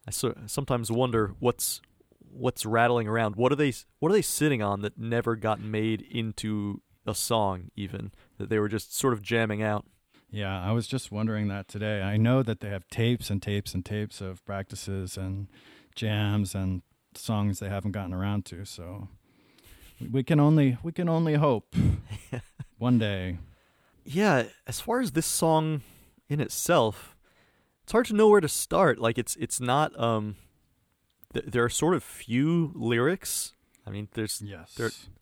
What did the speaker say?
I, so, I sometimes wonder what's what's rattling around. What are they What are they sitting on that never got made into A song, even that they were just sort of jamming out. Yeah, I was just wondering that today. I know that they have tapes and tapes and tapes of practices and jams and songs they haven't gotten around to. So we can only we can only hope one day. Yeah, as far as this song in itself, it's hard to know where to start. Like it's it's not um there are sort of few lyrics. I mean, there's yes.